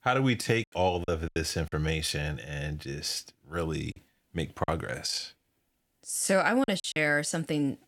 how do we take all of this information and just really make progress? So, I want to share something